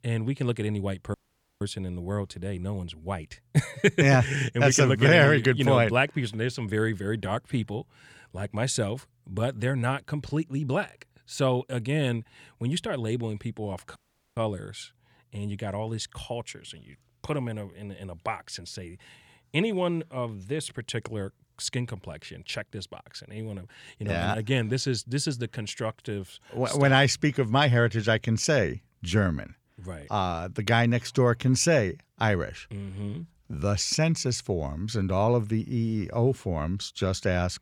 And we can look at any white person in the world today. No one's white. Yeah, and that's we can a look very at any, good you point. Know, black people, and there's some very, very dark people like myself, but they're not completely black. So, again, when you start labeling people off colors and you got all these cultures and you put them in a, in, in a box and say anyone of this particular Skin complexion. Check this box, and anyone, have, you know, yeah. again, this is this is the constructive. Step. When I speak of my heritage, I can say German. Right. Uh, the guy next door can say Irish. Mm-hmm. The census forms and all of the EEO forms just